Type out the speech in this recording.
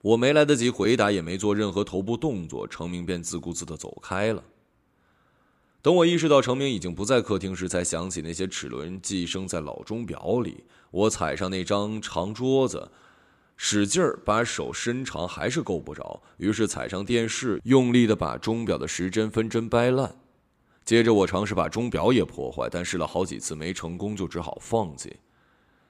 我没来得及回答，也没做任何头部动作，程明便自顾自的走开了。等我意识到成明已经不在客厅时，才想起那些齿轮寄生在老钟表里。我踩上那张长桌子，使劲儿把手伸长，还是够不着。于是踩上电视，用力的把钟表的时针、分针掰烂。接着我尝试把钟表也破坏，但试了好几次没成功，就只好放弃